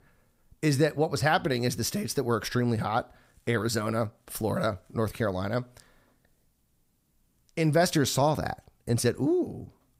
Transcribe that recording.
is that what was happening is the states that were extremely hot. Arizona, Florida, North Carolina, investors saw that and said, Ooh,